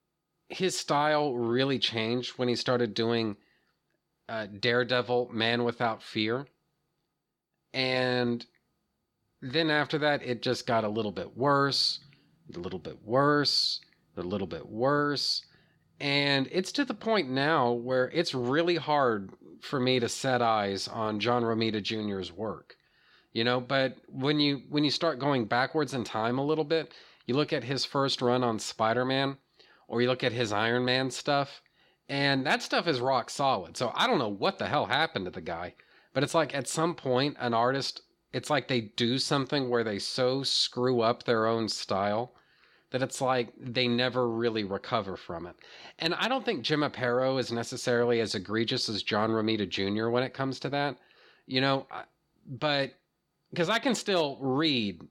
his style really changed when he started doing uh, Daredevil Man Without Fear. And then after that, it just got a little bit worse, a little bit worse, a little bit worse. And it's to the point now where it's really hard for me to set eyes on John Romita Jr.'s work. You know, but when you when you start going backwards in time a little bit, you look at his first run on Spider-Man, or you look at his Iron Man stuff, and that stuff is rock solid. So I don't know what the hell happened to the guy. But it's like at some point an artist it's like they do something where they so screw up their own style. That it's like they never really recover from it, and I don't think Jim Aparo is necessarily as egregious as John Romita Jr. when it comes to that, you know. But because I can still read